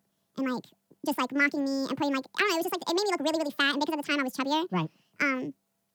and like just like mocking me and putting like, I don't know, it was just like, it made me look really, really fat. And because at the time I was chubbier, right? Um,